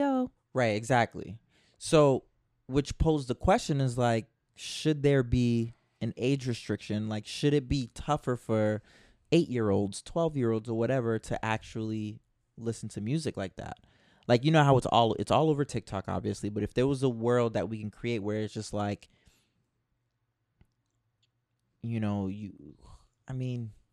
go right exactly so which poses the question is like should there be an age restriction like should it be tougher for eight year olds 12 year olds or whatever to actually listen to music like that like you know how it's all it's all over tiktok obviously but if there was a world that we can create where it's just like you know you i mean